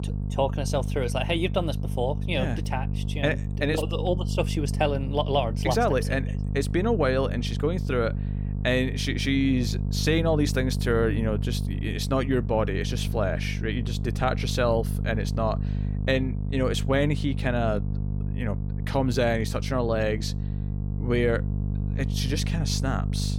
t- talking herself through. It. It's like, hey, you've done this before. You know, yeah. detached. You know, and and all, it's, the, all the stuff she was telling Lawrence. Exactly. Last and it's been a while, and she's going through it. And she she's saying all these things to her, you know. Just it's not your body; it's just flesh, right? You just detach yourself, and it's not. And you know, it's when he kind of, you know, comes in, he's touching her legs, where it, she just kind of snaps,